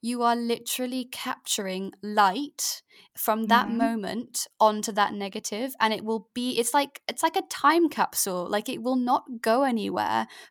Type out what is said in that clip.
you are literally capturing light from that mm-hmm. moment onto that negative, and it will be. It's like it's like a time capsule. Like it will not go anywhere